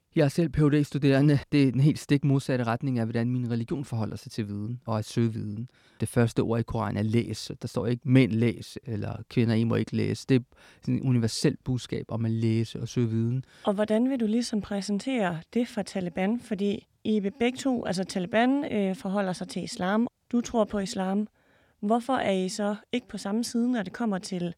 Jeg er selv phd studerende. Det er en helt stik modsatte retning af, hvordan min religion forholder sig til viden og at søge viden. Det første ord i Koranen er læs. Der står ikke mænd, læs eller kvinder, I må ikke læse. Det er et universelt budskab om at læse og søge viden. Og hvordan vil du ligesom præsentere det for Taliban? Fordi I er begge to, altså Taliban, øh, forholder sig til islam. Du tror på islam. Hvorfor er I så ikke på samme side, når det kommer til,